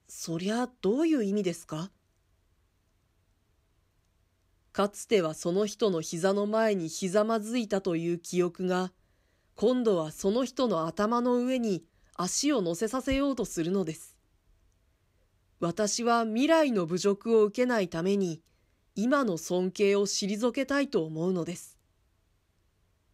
そりゃどういう意味ですかかつてはその人の膝の前にひざまずいたという記憶が、今度はその人の頭の上に足を乗せさせさようとすするのです私は未来の侮辱を受けないために今の尊敬を退けたいと思うのです